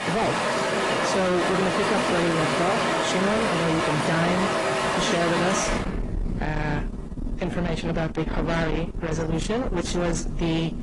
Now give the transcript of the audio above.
evolved. So we're going to pick up where we left off. Shimon, I know you've been dying to share with us uh, information about the Harari resolution, which was the